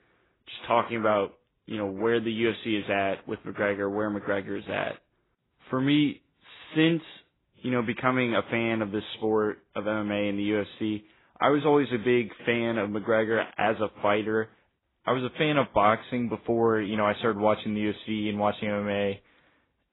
just talking about you know where the ufc is at with mcgregor where mcgregor is at for me since you know becoming a fan of this sport of mma and the ufc i was always a big fan of mcgregor as a fighter i was a fan of boxing before you know i started watching the ufc and watching mma